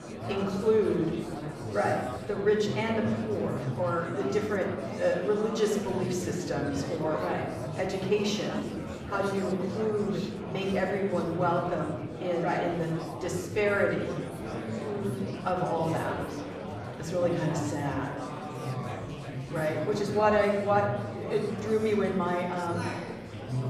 include. Right, the rich and the poor, or mm-hmm. the different uh, religious belief systems, or right. education. How do you include, make everyone welcome in right. in the disparity mm-hmm. of all that? That's really kind of sad, mm-hmm. right? Which is what I what it drew me when my um,